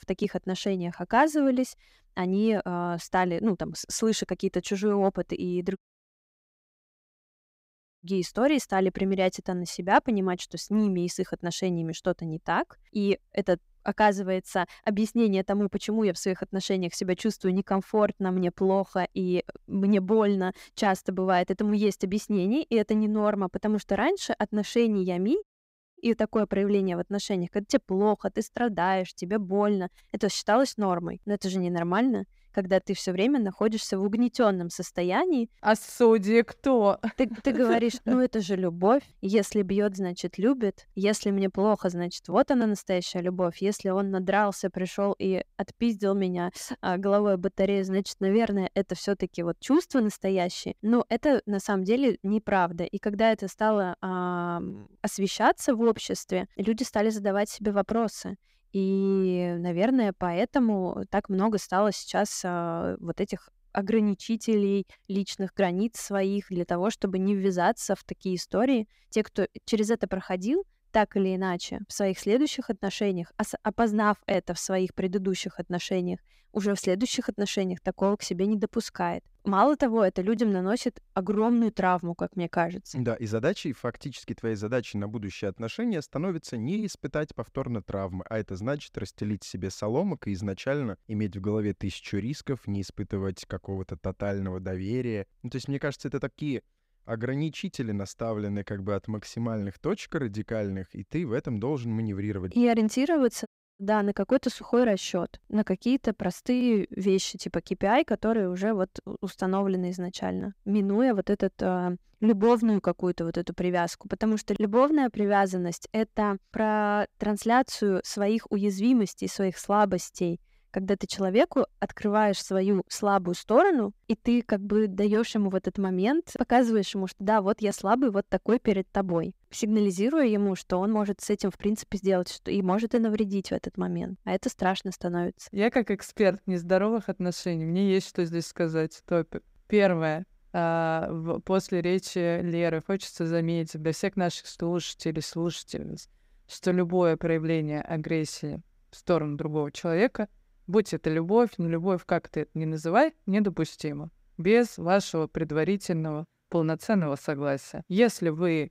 таких отношениях оказывались они стали ну там слыша какие-то чужие опыты и другие истории стали примерять это на себя понимать что с ними и с их отношениями что-то не так и это оказывается объяснение тому, почему я в своих отношениях себя чувствую некомфортно, мне плохо и мне больно часто бывает. Этому есть объяснение, и это не норма, потому что раньше отношениями и такое проявление в отношениях, когда тебе плохо, ты страдаешь, тебе больно, это считалось нормой. Но это же ненормально. Когда ты все время находишься в угнетенном состоянии. А судья кто? Ты, ты говоришь: Ну это же любовь. Если бьет, значит любит. Если мне плохо, значит, вот она настоящая любовь. Если он надрался, пришел и отпиздил меня а, головой батареей, значит, наверное, это все-таки вот чувство настоящее. Но это на самом деле неправда. И когда это стало а, освещаться в обществе, люди стали задавать себе вопросы. И, наверное, поэтому так много стало сейчас а, вот этих ограничителей личных границ своих, для того, чтобы не ввязаться в такие истории, те, кто через это проходил так или иначе в своих следующих отношениях, ос- опознав это в своих предыдущих отношениях, уже в следующих отношениях такого к себе не допускает. Мало того, это людям наносит огромную травму, как мне кажется. Да, и задачей, фактически твоей задачей на будущее отношения становится не испытать повторно травмы, а это значит расстелить себе соломок и изначально иметь в голове тысячу рисков, не испытывать какого-то тотального доверия. Ну, то есть, мне кажется, это такие Ограничители наставлены как бы от максимальных точек радикальных, и ты в этом должен маневрировать. И ориентироваться да, на какой-то сухой расчет, на какие-то простые вещи типа KPI, которые уже вот установлены изначально, минуя вот эту э, любовную какую-то вот эту привязку. Потому что любовная привязанность ⁇ это про трансляцию своих уязвимостей, своих слабостей когда ты человеку открываешь свою слабую сторону, и ты как бы даешь ему в этот момент, показываешь ему, что да, вот я слабый, вот такой перед тобой, сигнализируя ему, что он может с этим, в принципе, сделать, что и может и навредить в этот момент. А это страшно становится. Я как эксперт в нездоровых отношений, мне есть что здесь сказать. Первое. После речи Леры хочется заметить для всех наших слушателей, слушательниц, что любое проявление агрессии в сторону другого человека Будь это любовь, но любовь, как ты это не называй, недопустимо. Без вашего предварительного полноценного согласия. Если вы